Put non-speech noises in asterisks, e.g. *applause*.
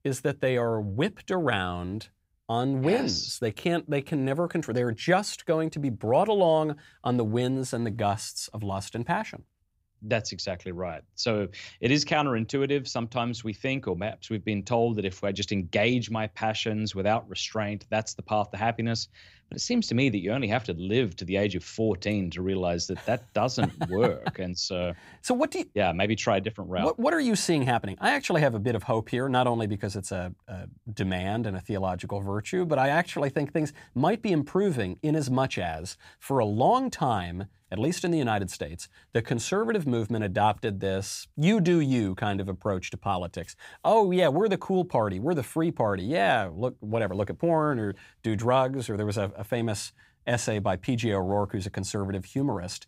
is that they are whipped around on winds. Yes. They can't, they can never control. They are just going to be brought along on the winds and the gusts of lust and passion. That's exactly right, so it is counterintuitive. Sometimes we think, or perhaps we've been told that if I just engage my passions without restraint, that's the path to happiness. But it seems to me that you only have to live to the age of fourteen to realize that that doesn't work. and so *laughs* so what do you, yeah, maybe try a different route? What, what are you seeing happening? I actually have a bit of hope here, not only because it's a, a demand and a theological virtue, but I actually think things might be improving in as much as for a long time. At least in the United States, the conservative movement adopted this you do you kind of approach to politics. Oh, yeah, we're the cool party, we're the free party, yeah, look whatever, look at porn or do drugs. Or there was a, a famous essay by P. G. O'Rourke, who's a conservative humorist,